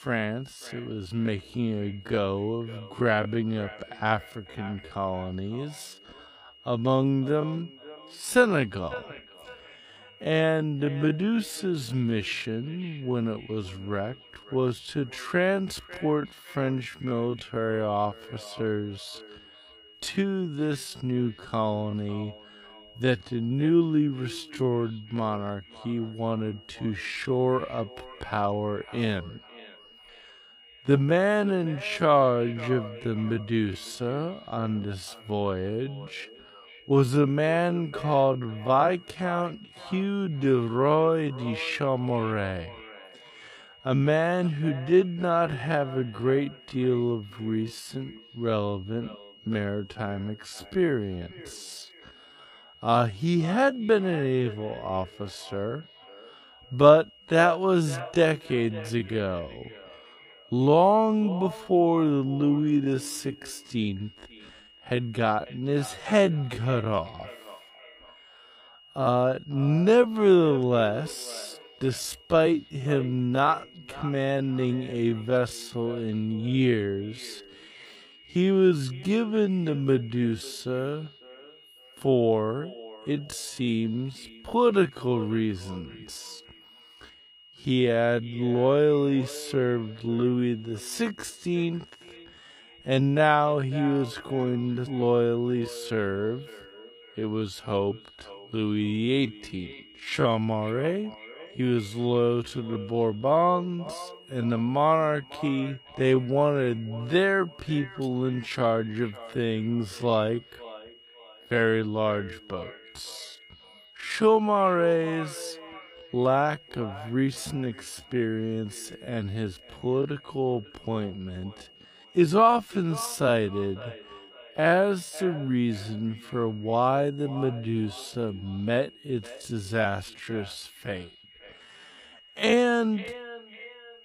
it was making a go of grabbing up African colonies, among them Senegal. And the Medusa's mission, when it was wrecked, was to transport French military officers to this new colony that the newly restored monarchy wanted to shore up power in. The man in charge of the Medusa on this voyage was a man called Viscount Hugh de Roy de Chamerat, a man who did not have a great deal of recent relevant maritime experience. Uh, he had been a naval officer, but that was decades ago, long before Louis the Sixteenth had gotten his head cut off. Uh, nevertheless, despite him not commanding a vessel in years, he was given the Medusa for it seems political reasons. He had loyally served Louis Sixteenth, and now he was going to loyally serve, it was hoped, Louis 18th Chaumare, he was loyal to the Bourbons and the monarchy. They wanted their people in charge of things like very large boats. Chaumare's lack of recent experience and his political appointment is often cited as the reason for why the Medusa met its disastrous fate. And